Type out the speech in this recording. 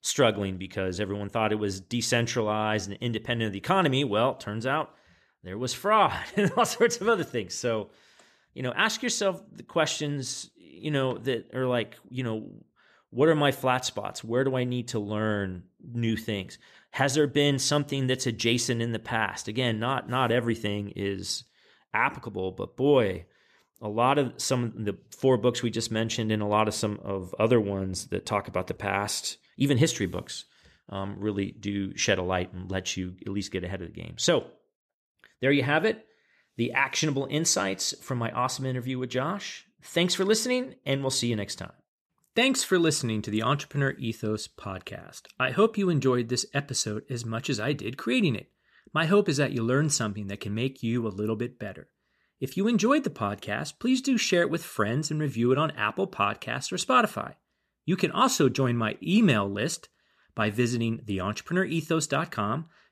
struggling because everyone thought it was decentralized and independent of the economy. Well, it turns out there was fraud and all sorts of other things. So you know ask yourself the questions you know that are like you know what are my flat spots where do i need to learn new things has there been something that's adjacent in the past again not not everything is applicable but boy a lot of some of the four books we just mentioned and a lot of some of other ones that talk about the past even history books um, really do shed a light and let you at least get ahead of the game so there you have it the actionable insights from my awesome interview with Josh. Thanks for listening, and we'll see you next time. Thanks for listening to the Entrepreneur Ethos podcast. I hope you enjoyed this episode as much as I did creating it. My hope is that you learned something that can make you a little bit better. If you enjoyed the podcast, please do share it with friends and review it on Apple Podcasts or Spotify. You can also join my email list by visiting theentrepreneurethos.com